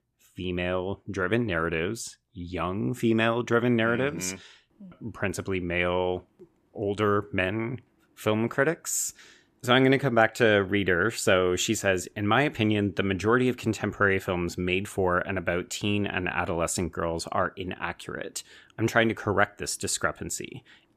female driven narratives, young female driven narratives, mm-hmm. principally male, older men film critics. So, I'm going to come back to Reader. So, she says, In my opinion, the majority of contemporary films made for and about teen and adolescent girls are inaccurate. I'm trying to correct this discrepancy.